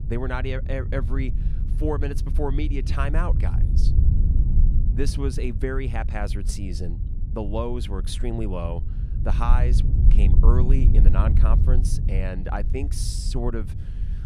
They were not every four minutes before media timeout guys. This was a very haphazard season. The lows were extremely low. The highs came early in the non conference, and I think sort of